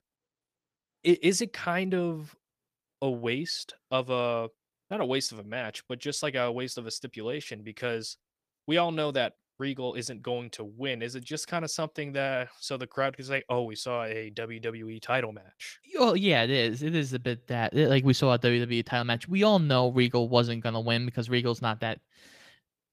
is it kind of a waste of a, not a waste of a match, but just like a waste of a stipulation? Because we all know that. Regal isn't going to win, is it? Just kind of something that so the crowd could say, "Oh, we saw a WWE title match." Oh, well, yeah, it is. It is a bit that, like we saw a WWE title match. We all know Regal wasn't going to win because Regal's not that.